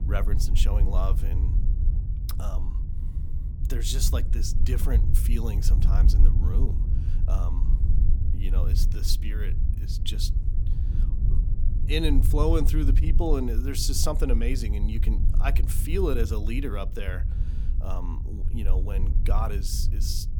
reverence, and showing love. And um, there's just like this different feeling sometimes in the room. Um, you know, it's the spirit is just in and flowing through the people and there's just something amazing and you can i can feel it as a leader up there um you know when god is is